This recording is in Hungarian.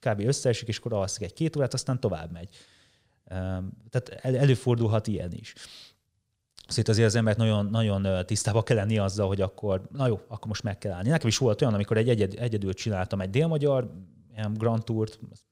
kb. összeesik, és akkor alszik egy két órát, aztán tovább megy. Tehát előfordulhat ilyen is. Szóval azért, azért az ember nagyon, nagyon tisztába kell lenni azzal, hogy akkor, na jó, akkor most meg kell állni. Nekem is volt olyan, amikor egy egyed, egyedül csináltam egy délmagyar, Grand Tour-t,